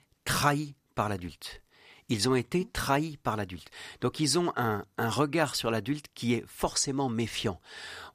trahis par l'adulte. Ils ont été trahis par l'adulte. Donc, ils ont un, un regard sur l'adulte qui est forcément méfiant.